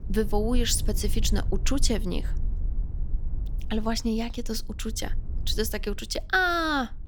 Wywołujesz specyficzne uczucie w nich, ale właśnie jakie to jest uczucie? Czy to jest takie uczucie, a